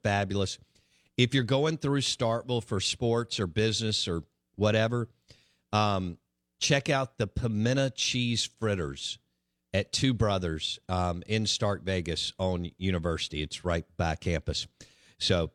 fabulous. If you're going through Startville for sports or business or whatever, um, check out the pimento cheese fritters at Two Brothers um, in Stark, Vegas, on university. It's right by campus. So